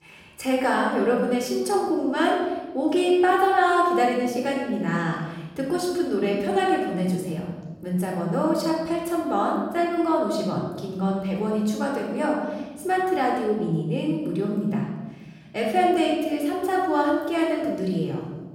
제가 여러분의 신청곡만 목이 빠져라 기다리는 시간입니다. 듣고 싶은 노래 편하게 보내주세요. 문자번호 샵 8,000번, 짧은 건5 0원긴건 100원이 추가되고요. 스마트라디오 미니는 무료입니다. FM데이트 3, 4부와 함께하는 분들이에요.